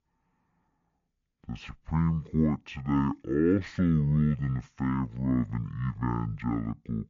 The Supreme Court today also ruled in favor of an evangelical